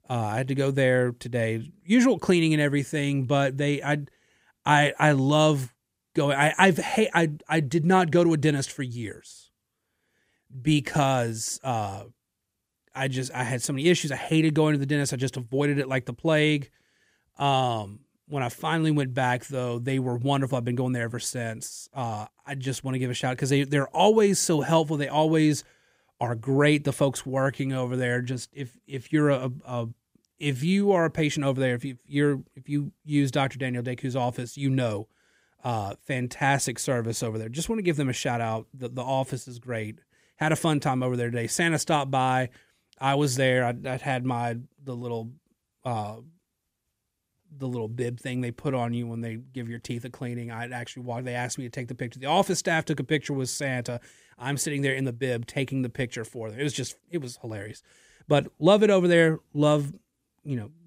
Uh, I had to go there today. Usual cleaning and everything, but they I I I love going. I, I've hate I I did not go to a dentist for years because uh, I just I had so many issues. I hated going to the dentist. I just avoided it like the plague. Um... When I finally went back, though, they were wonderful. I've been going there ever since. Uh, I just want to give a shout out because they—they're always so helpful. They always are great. The folks working over there just if, if you're a—if a, you are a patient over there, if you're—if you use Dr. Daniel Deku's office, you know, uh, fantastic service over there. Just want to give them a shout out. The, the office is great. Had a fun time over there today. Santa stopped by. I was there. I, I'd had my the little. Uh, the little bib thing they put on you when they give your teeth a cleaning. i actually walk, they asked me to take the picture. The office staff took a picture with Santa. I'm sitting there in the bib taking the picture for them. It was just, it was hilarious. But love it over there. Love, you know,